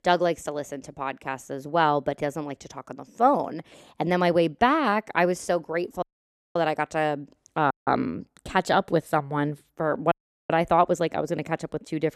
Doug likes to listen to podcasts as well, but doesn't like to talk on the phone. And then my way back, I was so grateful that I got to um, catch up with someone for what I thought was like I was going to catch up with two